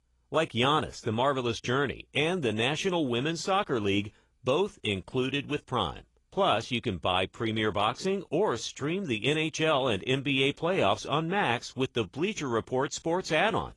Like Giannis, the Marvelous Journey, and the National Women's Soccer League, both included with Prime. Plus you can buy Premier Boxing or stream the NHL and NBA playoffs on Max with the Bleacher Report Sports add-on